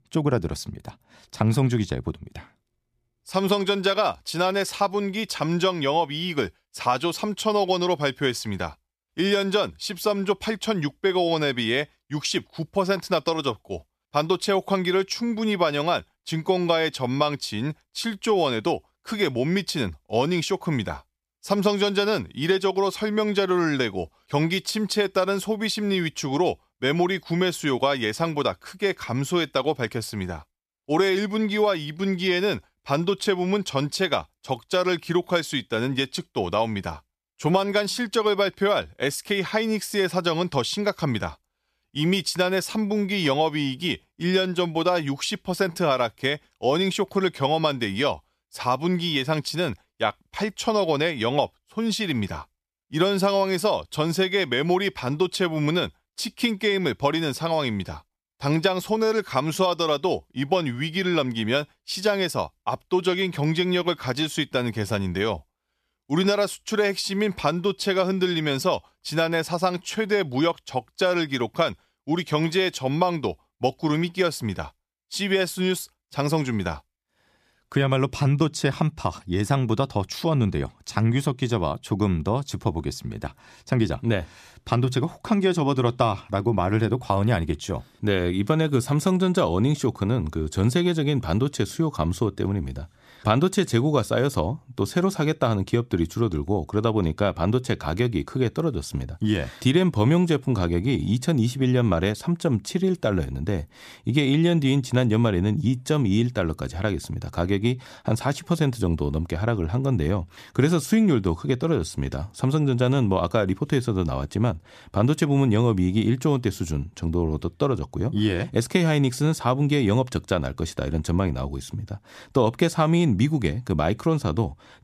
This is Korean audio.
쪼그라들었습니다. 장성주 기자의 보도입니다. 삼성전자가 지난해 4분기 잠정 영업이익을 4조 3천억 원으로 발표했습니다. 1년 전 13조 8천6백억 원에 비해 69%나 떨어졌고 반도체 혹한기를 충분히 반영한 증권가의 전망치인 7조 원에도 크게 못 미치는 어닝 쇼크입니다. 삼성전자는 이례적으로 설명자료를 내고 경기 침체에 따른 소비심리 위축으로 메모리 구매 수요가 예상보다 크게 감소했다고 밝혔습니다. 올해 1분기와 2분기에는 반도체 부문 전체가 적자를 기록할 수 있다는 예측도 나옵니다. 조만간 실적을 발표할 SK하이닉스의 사정은 더 심각합니다. 이미 지난해 3분기 영업이익이 1년 전보다 60% 하락해 어닝 쇼크를 경험한데 이어 4분기 예상치는 약 8천억 원의 영업 손실입니다. 이런 상황에서 전 세계 메모리 반도체 부문은 치킨게임을 벌이는 상황입니다. 당장 손해를 감수하더라도 이번 위기를 넘기면 시장에서 압도적인 경쟁력을 가질 수 있다는 계산인데요. 우리나라 수출의 핵심인 반도체가 흔들리면서 지난해 사상 최대 무역 적자를 기록한 우리 경제의 전망도 먹구름이 끼었습니다. CBS 뉴스 장성주입니다. 그야말로 반도체 한파 예상보다 더 추웠는데요. 장규석 기자와 조금 더 짚어보겠습니다. 장 기자. 네. 반도체가 혹한기에 접어들었다라고 말을 해도 과언이 아니겠죠. 네. 이번에 그 삼성전자 어닝 쇼크는 그전 세계적인 반도체 수요 감소 때문입니다. 반도체 재고가 쌓여서 또 새로 사겠다 하는 기업들이 줄어들고 그러다 보니까 반도체 가격이 크게 떨어졌습니다. 예. 디램 범용 제품 가격이 2021년 말에 3.71달러였는데 이게 1년 뒤인 지난 연말에는 2.21달러까지 하락했습니다. 가격이 한40% 정도 넘게 하락을 한 건데요. 그래서 수익률도 크게 떨어졌습니다. 삼성전자는 뭐 아까 리포트에서도 나왔지만 반도체 부문 영업이익이 1조 원대 수준 정도로도 떨어졌고요. 예. SK 하이닉스는 4분기에 영업 적자 날 것이다 이런 전망이 나오고 있습니다. 또 업계 3위인 미국의 그 마이크론사도